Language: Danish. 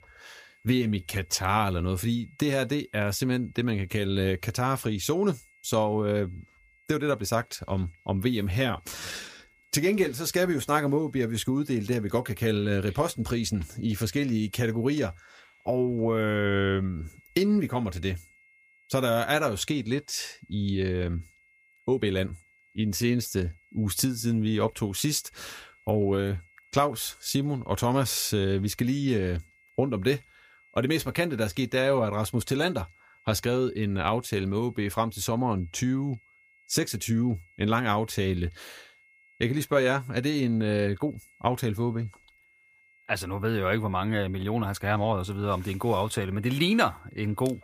VM i Katar eller noget. Fordi det her, det er simpelthen det, man kan kalde katar fri zone. Så øh, det er jo det, der bliver sagt om, om VM her. Til gengæld, så skal vi jo snakke om at vi skal uddele det vi godt kan kalde repostenprisen i forskellige kategorier. Og øh, inden vi kommer til det... Så der er der jo sket lidt i øh, ob land i den seneste uges tid, siden vi optog sidst, og Claus, øh, Simon og Thomas, øh, vi skal lige øh, rundt om det, og det mest markante, der er sket, det er jo, at Rasmus Tillander har skrevet en aftale med ÅB frem til sommeren 2026, en lang aftale. Jeg kan lige spørge jer, er det en øh, god aftale for OB? Altså, nu ved jeg jo ikke, hvor mange millioner han skal have om året og så videre, om det er en god aftale, men det ligner en god